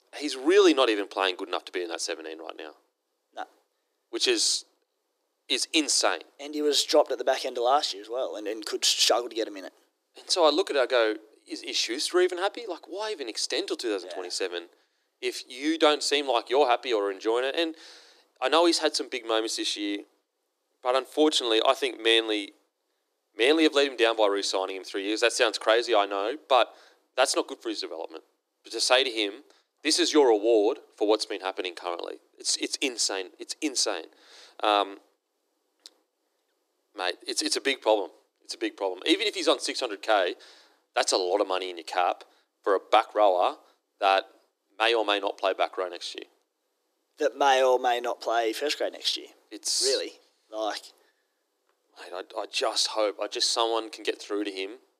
he's really not even playing good enough to be in that 17 right now. No. Which is is insane. And he was dropped at the back end of last year as well and, and could struggle to get a minute. And so I look at it, I go, is, is Schuster even happy? Like, why even extend till 2027 yeah. if you don't seem like you're happy or enjoying it? And I know he's had some big moments this year, but unfortunately, I think Manly, Manly have let him down by re signing him three years. That sounds crazy, I know, but that's not good for his development. But to say to him, this is your reward for what's been happening currently, it's it's insane. It's insane. Um, mate, it's, it's a big problem. It's a big problem. Even if he's on 600K, that's a lot of money in your cap for a back rower that may or may not play back row next year. That may or may not play first grade next year. It's really like. Mate, I, I just hope I just, someone can get through to him